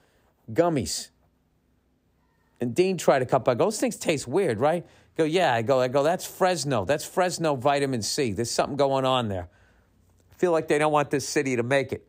gummies and dean tried to cut by those things taste weird right I go yeah i go i go that's fresno that's fresno vitamin c there's something going on there i feel like they don't want this city to make it